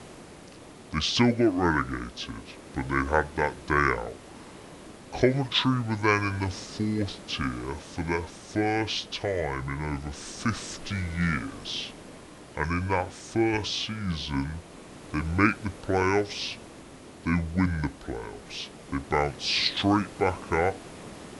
They still got relegated, but they had that day out. Coventry were then in the fourth tier for their first time in over 50 years. And in that first season, they make the playoffs, they win the playoffs. They bounce straight back up.